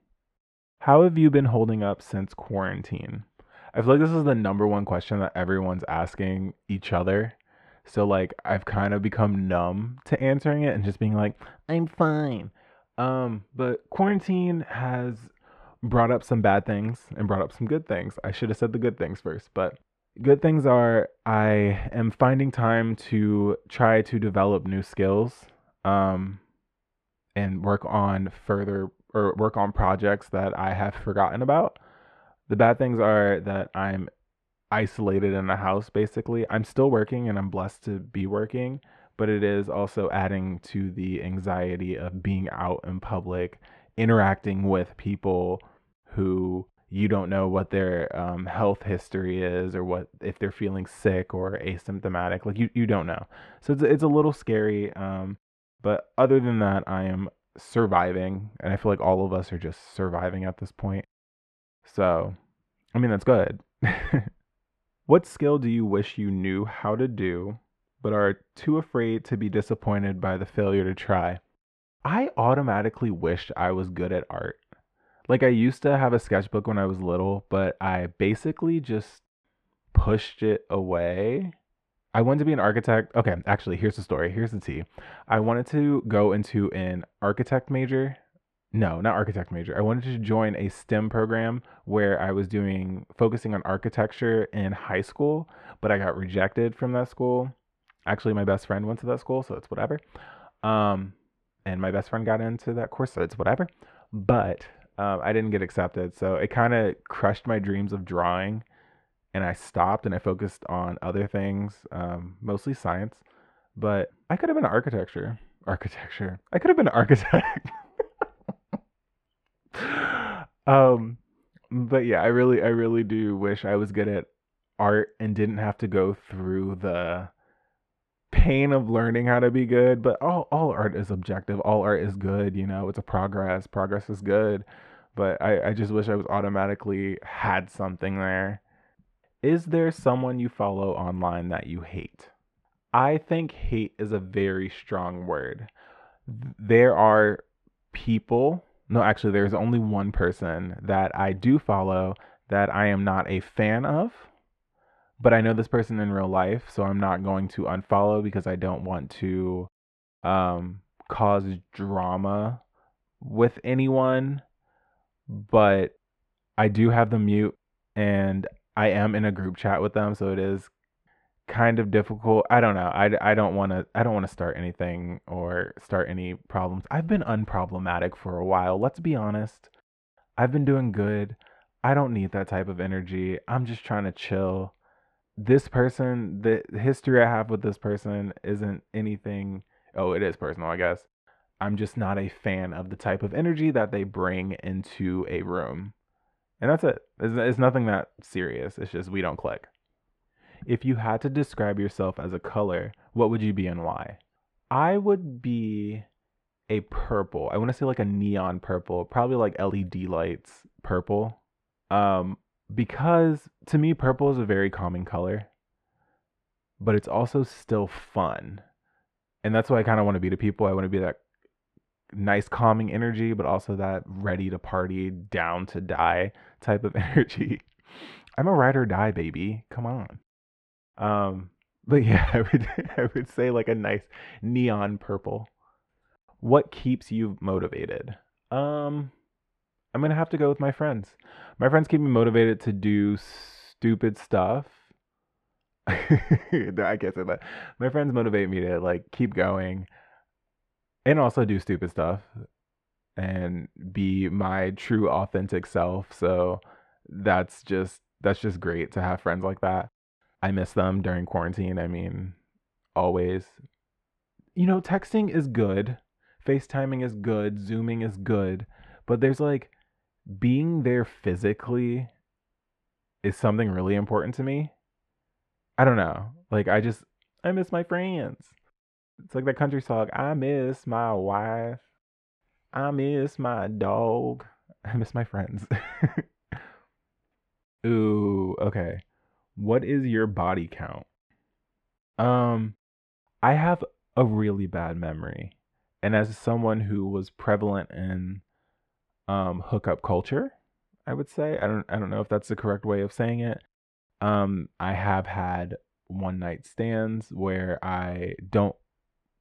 how have you been holding up since quarantine I feel like this is the number one question that everyone's asking each other. So, like, I've kind of become numb to answering it and just being like, I'm fine. Um, but quarantine has brought up some bad things and brought up some good things. I should have said the good things first, but good things are I am finding time to try to develop new skills um, and work on further or work on projects that I have forgotten about. The bad things are that I'm isolated in a house basically. I'm still working and I'm blessed to be working, but it is also adding to the anxiety of being out in public, interacting with people who you don't know what their um, health history is or what if they're feeling sick or asymptomatic. like you, you don't know. So it's, it's a little scary. Um, but other than that, I am surviving and I feel like all of us are just surviving at this point. So, I mean, that's good. what skill do you wish you knew how to do, but are too afraid to be disappointed by the failure to try? I automatically wished I was good at art. like I used to have a sketchbook when I was little, but I basically just pushed it away. I wanted to be an architect. okay, actually, here's the story. here's the T. I wanted to go into an architect major. No, not architect major. I wanted to join a STEM program where I was doing focusing on architecture in high school, but I got rejected from that school. Actually, my best friend went to that school, so it's whatever. Um, and my best friend got into that course, so it's whatever. But um, I didn't get accepted, so it kind of crushed my dreams of drawing, and I stopped and I focused on other things, um, mostly science. But I could have been an architecture. Architecture. I could have been an architect. Um, but yeah, I really, I really do wish I was good at art and didn't have to go through the pain of learning how to be good. But all, all art is objective. All art is good, you know, it's a progress, progress is good. but I, I just wish I was automatically had something there. Is there someone you follow online that you hate? I think hate is a very strong word. There are people. No, actually, there's only one person that I do follow that I am not a fan of, but I know this person in real life, so I'm not going to unfollow because I don't want to um, cause drama with anyone. But I do have the mute, and I am in a group chat with them, so it is kind of difficult i don't know i don't want to i don't want to start anything or start any problems i've been unproblematic for a while let's be honest i've been doing good i don't need that type of energy i'm just trying to chill this person the history i have with this person isn't anything oh it is personal i guess i'm just not a fan of the type of energy that they bring into a room and that's it it's, it's nothing that serious it's just we don't click if you had to describe yourself as a color, what would you be and why? I would be a purple. I want to say like a neon purple, probably like LED lights purple. Um, because to me, purple is a very calming color, but it's also still fun. And that's why I kind of want to be to people. I want to be that nice calming energy, but also that ready-to-party down to die type of energy. I'm a ride or die, baby. Come on. Um, but yeah, I would I would say like a nice neon purple. What keeps you motivated? Um, I'm gonna have to go with my friends. My friends keep me motivated to do stupid stuff. I can't say that my friends motivate me to like keep going and also do stupid stuff and be my true authentic self. So that's just that's just great to have friends like that. I miss them during quarantine. I mean, always. You know, texting is good. FaceTiming is good. Zooming is good. But there's like being there physically is something really important to me. I don't know. Like, I just, I miss my friends. It's like that country song. I miss my wife. I miss my dog. I miss my friends. Ooh, okay. What is your body count? Um I have a really bad memory and as someone who was prevalent in um hookup culture, I would say. I don't I don't know if that's the correct way of saying it. Um I have had one-night stands where I don't